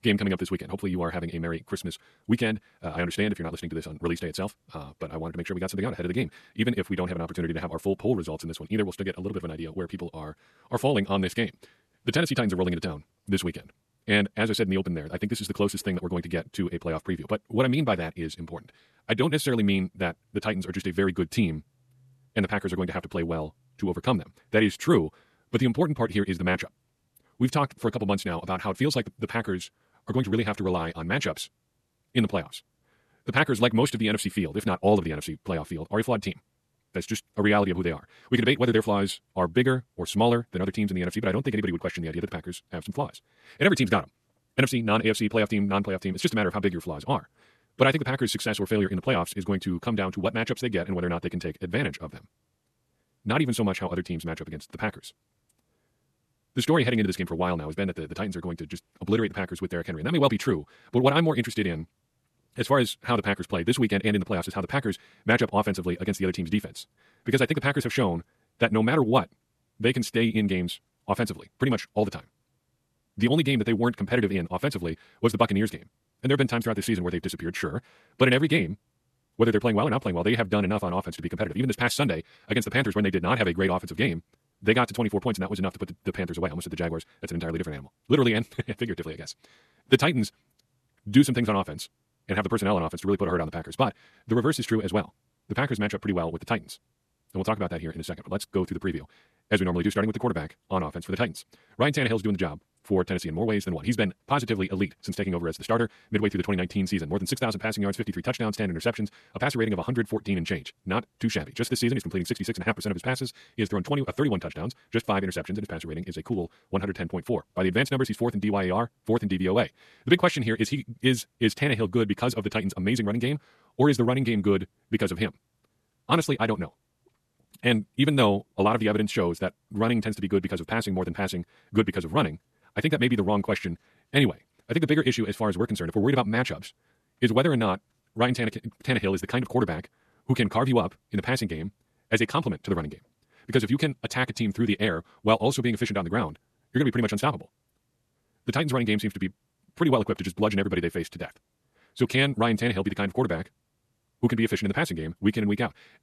game coming up this weekend. Hopefully, you are having a Merry Christmas weekend. Uh, I understand if you're not listening to this on release day itself, uh, but I wanted to make sure we got something out ahead of the game. Even if we don't have an opportunity to have our full poll results in this one either, we'll still get a little bit of an idea where people are. Are falling on this game. The Tennessee Titans are rolling into town this weekend. And as I said in the open there, I think this is the closest thing that we're going to get to a playoff preview. But what I mean by that is important. I don't necessarily mean that the Titans are just a very good team and the Packers are going to have to play well to overcome them. That is true, but the important part here is the matchup. We've talked for a couple months now about how it feels like the, the Packers are going to really have to rely on matchups in the playoffs. The Packers, like most of the NFC field, if not all of the NFC playoff field, are a flawed team. That's just a reality of who they are. We can debate whether their flaws are bigger or smaller than other teams in the NFC, but I don't think anybody would question the idea that the Packers have some flaws. And every team's got them. NFC, non AFC, playoff team, non playoff team, it's just a matter of how big your flaws are. But I think the Packers' success or failure in the playoffs is going to come down to what matchups they get and whether or not they can take advantage of them. Not even so much how other teams match up against the Packers. The story heading into this game for a while now has been that the, the Titans are going to just obliterate the Packers with Derrick Henry, and that may well be true. But what I'm more interested in, as far as how the Packers play this weekend and in the playoffs, is how the Packers match up offensively against the other team's defense. Because I think the Packers have shown that no matter what, they can stay in games offensively pretty much all the time. The only game that they weren't competitive in offensively was the Buccaneers game. And there have been times throughout this season where they've disappeared, sure. But in every game, whether they're playing well or not playing well, they have done enough on offense to be competitive. Even this past Sunday against the Panthers, when they did not have a great offensive game, they got to 24 points, and that was enough to put the, the Panthers away. I almost said the Jaguars, that's an entirely different animal, literally and, and figuratively, I guess. The Titans do some things on offense and have the personnel on offense to really put a hurt on the Packers, but the reverse is true as well. The Packers match up pretty well with the Titans. And we'll talk about that here in a second, but let's go through the preview as we normally do, starting with the quarterback on offense for the Titans. Ryan Tannehill's doing the job for Tennessee in more ways than one. He's been positively elite since taking over as the starter midway through the 2019 season. More than 6,000 passing yards, 53 touchdowns, 10 interceptions, a passer rating of 114 and change. Not too shabby. Just this season, he's completing sixty-six and a half percent of his passes. He has thrown twenty a uh, thirty-one touchdowns, just five interceptions, and his passer rating is a cool one hundred ten point four. By the advanced numbers, he's fourth in DYAR, fourth in DVOA. The big question here is: He is is Tannehill good because of the Titans' amazing running game, or is the running game good because of him? Honestly, I don't know. And even though a lot of the evidence shows that running tends to be good because of passing more than passing good because of running, I think that may be the wrong question anyway. I think the bigger issue, as far as we're concerned, if we're worried about matchups, is whether or not Ryan Tanne- Tannehill is the kind of quarterback who can carve you up in the passing game as a complement to the running game. Because if you can attack a team through the air while also being efficient on the ground, you're going to be pretty much unstoppable. The Titans' running game seems to be pretty well equipped to just bludgeon everybody they face to death. So, can Ryan Tannehill be the kind of quarterback who can be efficient in the passing game week in and week out?